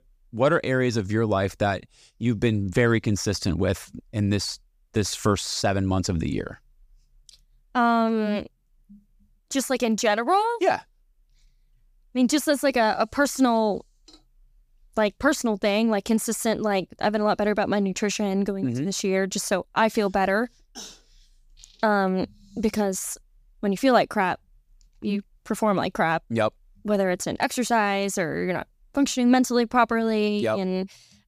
what are areas of your life that you've been very consistent with in this, this first seven months of the year? Um, just like in general. Yeah. I mean, just as like a, a personal, like personal thing, like consistent, like I've been a lot better about my nutrition going mm-hmm. into this year just so I feel better. Um, because when you feel like crap, you perform like crap. Yep. Whether it's an exercise or you're not, Functioning mentally properly. Yep. And